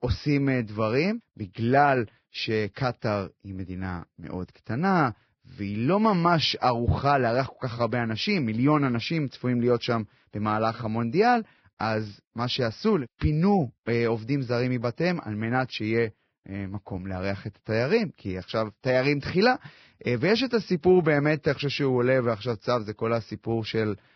עושים דברים, בגלל שקטאר היא מדינה מאוד קטנה, והיא לא ממש ערוכה לארח כל כך הרבה אנשים, מיליון אנשים צפויים להיות שם במהלך המונדיאל, אז מה שעשו, פינו עובדים זרים מבתיהם על מנת שיהיה מקום לארח את התיירים, כי עכשיו תיירים תחילה. ויש את הסיפור באמת, אני חושב שהוא עולה ועכשיו צו, זה כל הסיפור של